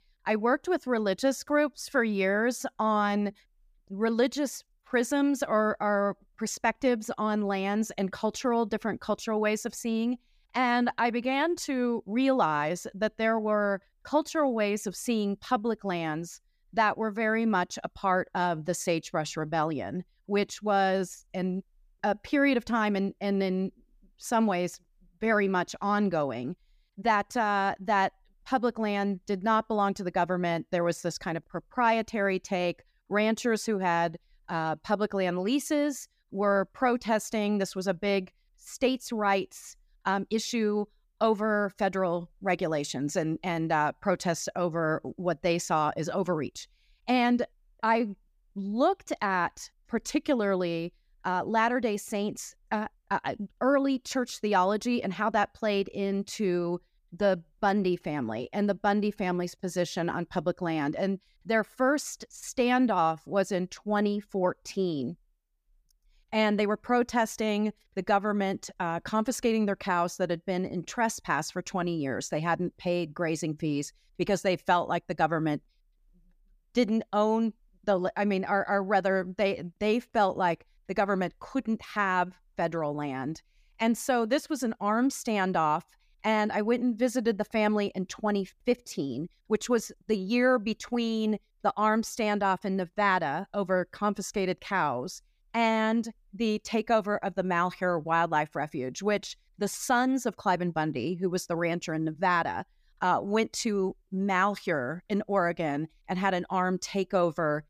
I worked with religious groups for years on religious. Prisms or perspectives on lands and cultural, different cultural ways of seeing, and I began to realize that there were cultural ways of seeing public lands that were very much a part of the Sagebrush Rebellion, which was in a period of time and, and in some ways very much ongoing. That uh, that public land did not belong to the government. There was this kind of proprietary take. Ranchers who had uh, Public land leases were protesting. This was a big states' rights um, issue over federal regulations and and uh, protests over what they saw as overreach. And I looked at particularly uh, Latter day Saints' uh, uh, early church theology and how that played into the bundy family and the bundy family's position on public land and their first standoff was in 2014 and they were protesting the government uh, confiscating their cows that had been in trespass for 20 years they hadn't paid grazing fees because they felt like the government didn't own the i mean or, or rather they they felt like the government couldn't have federal land and so this was an armed standoff and I went and visited the family in 2015, which was the year between the armed standoff in Nevada over confiscated cows and the takeover of the Malheur Wildlife Refuge, which the sons of Clive and Bundy, who was the rancher in Nevada, uh, went to Malheur in Oregon and had an armed takeover